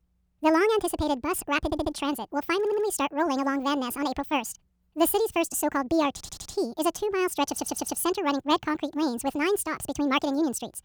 The long-anticipated Bus Rapid Transit will finally start rolling along Van Ness on April 1st. The city's first so-called BRT is a two-mile stretch of center-running red concrete lanes with nine stops between Market and Union Streets.